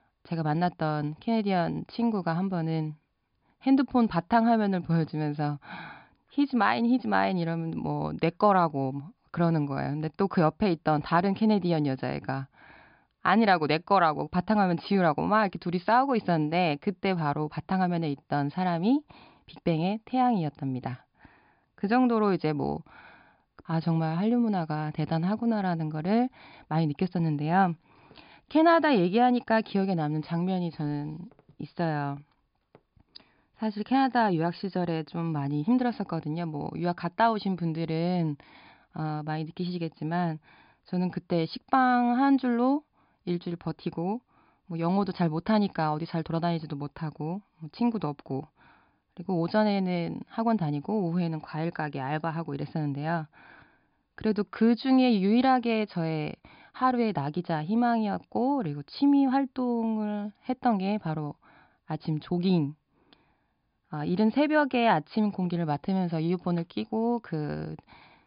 제가 만났던 캐네디언 친구가 한 번은 핸드폰 바탕 화면을 보여주면서, He's mine, he's mine, 이러면 뭐내 거라고 그러는 거예요. 근데 또그 옆에 있던 다른 캐네디언 여자가, 애 아니라고, 내 거라고, 바탕화면 지우라고, 막 이렇게 둘이 싸우고 있었는데, 그때 바로 바탕화면에 있던 사람이 빅뱅의 태양이었답니다. 그 정도로 이제 뭐, 아, 정말 한류문화가 대단하구나라는 거를 많이 느꼈었는데요. 캐나다 얘기하니까 기억에 남는 장면이 저는 있어요. 사실 캐나다 유학 시절에 좀 많이 힘들었었거든요. 뭐, 유학 갔다 오신 분들은 어, 많이 느끼시겠지만, 저는 그때 식빵 한 줄로 일주일 버티고 뭐 영어도 잘 못하니까 어디 잘 돌아다니지도 못하고 뭐 친구도 없고 그리고 오전에는 학원 다니고 오후에는 과일 가게 알바하고 이랬었는데요. 그래도 그 중에 유일하게 저의 하루의 낙이자 희망이었고 그리고 취미 활동을 했던 게 바로 아침 조깅. 아 어, 이른 새벽에 아침 공기를 맡으면서 이어폰을 끼고 그